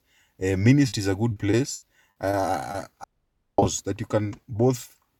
A uh, ministry is a good place. cause that you can both